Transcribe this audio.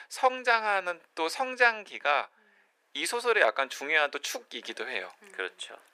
성장하는 또 성장기가 이소설의 약간 중요한 또 축이기도 해요. 그렇죠.